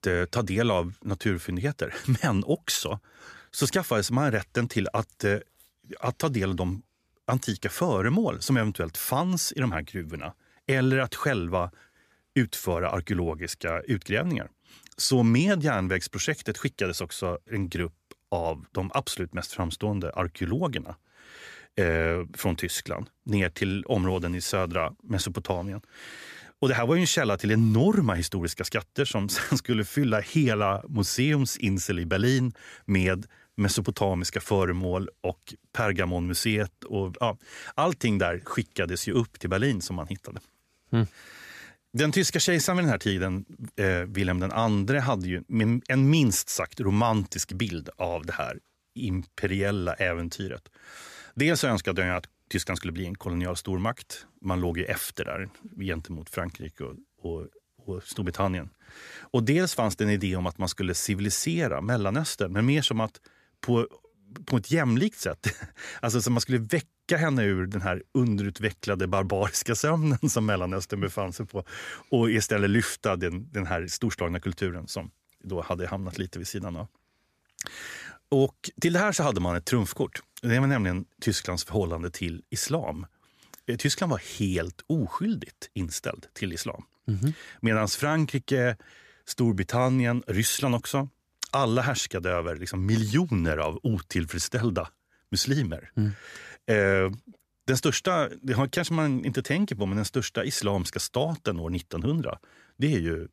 eh, ta del av naturfyndigheter. Men också så skaffades man rätten till att, eh, att ta del av de antika föremål som eventuellt fanns i de här gruvorna. Eller att själva utföra arkeologiska utgrävningar. Så med järnvägsprojektet skickades också en grupp av de absolut mest framstående arkeologerna eh, från Tyskland ner till områden i södra Mesopotamien. Och det här var ju en källa till enorma historiska skatter som sen skulle fylla hela museumsinsel i Berlin med mesopotamiska föremål och Pergamonmuseet. Och, ja, allting där skickades ju upp till Berlin som man hittade. Mm. Den tyska kejsaren vid den här tiden, eh, Wilhelm II, hade ju en minst sagt romantisk bild av det här imperiella äventyret. Dels önskade han att Tyskland skulle bli en kolonial stormakt, man låg ju efter där gentemot Frankrike och, och, och Storbritannien. Och dels fanns det en idé om att man skulle civilisera Mellanöstern, men mer som att på på ett jämlikt sätt. Alltså så man skulle väcka henne ur den här underutvecklade barbariska sömnen som Mellanöstern befann sig på. Och istället lyfta den, den här storslagna kulturen som då hade hamnat lite vid sidan. Av. Och till det här så hade man ett trumfkort. Det var nämligen Tysklands förhållande till Islam. Tyskland var helt oskyldigt inställd till Islam. Mm-hmm. Medan Frankrike, Storbritannien, Ryssland också. Alla härskade över liksom miljoner av otillfredsställda muslimer. Mm. Eh, den största, det har, kanske man inte tänker på, men den största islamska staten år 1900. Det är ju